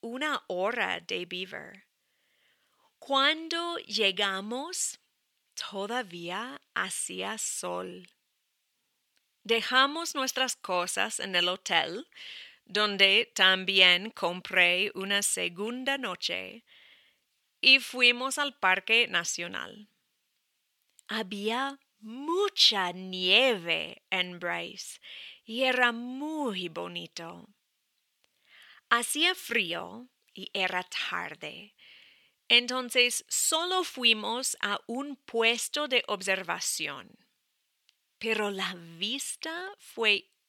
una hora de Beaver. Cuando llegamos... Todavía hacía sol. Dejamos nuestras cosas en el hotel, donde también compré una segunda noche, y fuimos al Parque Nacional. Había mucha nieve en Brace y era muy bonito. Hacía frío y era tarde. Entonces solo fuimos a un puesto de observación, pero la vista fue